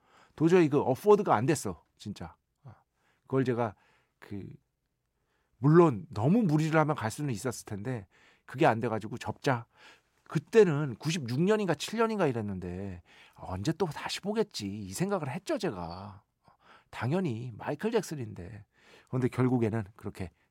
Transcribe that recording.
도저히 그 어퍼드가 안 됐어, 진짜. 그걸 제가 그. 물론, 너무 무리를 하면 갈 수는 있었을 텐데, 그게 안 돼가지고 접자. 그때는 96년인가 7년인가 이랬는데, 언제 또 다시 보겠지. 이 생각을 했죠, 제가. 당연히, 마이클 잭슨인데. 그런데 결국에는 그렇게